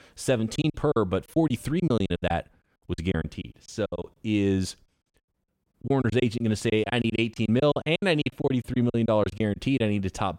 seventeen per but forty three million of that was guaranteed so is Warner's agent going to say, I need 18 mil and I need $43 million guaranteed. I need to top